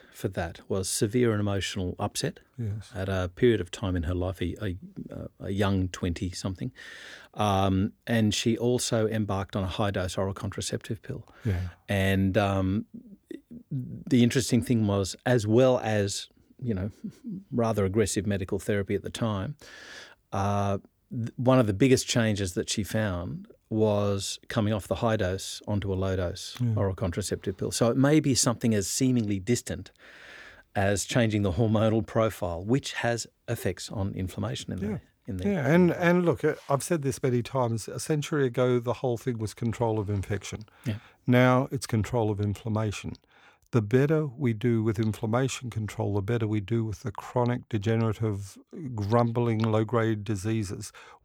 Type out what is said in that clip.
for that was severe and emotional upset at a period of time in her life, a a young 20 something. um, And she also embarked on a high dose oral contraceptive pill. And um, the interesting thing was, as well as you know, rather aggressive medical therapy at the time. Uh, th- one of the biggest changes that she found was coming off the high dose onto a low dose yeah. or a contraceptive pill. so it may be something as seemingly distant as changing the hormonal profile, which has effects on inflammation in the. yeah, in the, yeah. And, in the... And, and look, i've said this many times. a century ago, the whole thing was control of infection. Yeah. now it's control of inflammation. The better we do with inflammation control, the better we do with the chronic degenerative, grumbling, low-grade diseases.